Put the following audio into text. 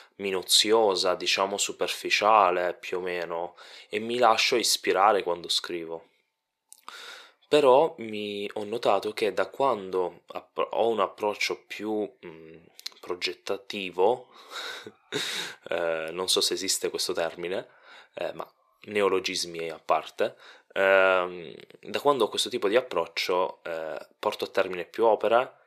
minuziosa, diciamo, superficiale più o meno e mi lascio ispirare quando scrivo. Però mi ho notato che da quando ho un approccio più mh, progettativo, eh, non so se esiste questo termine, eh, ma neologismi a parte, eh, da quando ho questo tipo di approccio eh, porto a termine più opere,